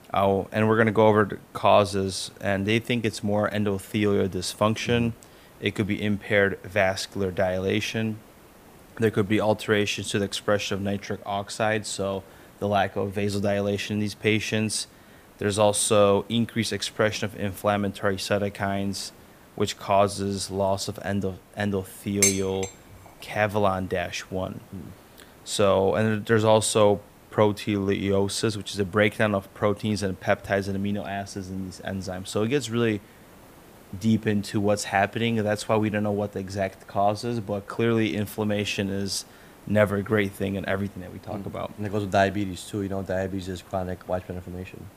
Oh, and we're going to go over the causes, and they think it's more endothelial dysfunction. Mm-hmm. It could be impaired vascular dilation. There could be alterations to the expression of nitric oxide, so the lack of vasodilation in these patients. There's also increased expression of inflammatory cytokines, which causes loss of endo- endothelial Kevalon 1. Mm-hmm. So, and there's also. Proteolysis, which is a breakdown of proteins and peptides and amino acids in these enzymes, so it gets really deep into what's happening. That's why we don't know what the exact causes, but clearly inflammation is never a great thing. in everything that we talk mm-hmm. about, and it goes with diabetes too. You know, diabetes is chronic widespread inflammation.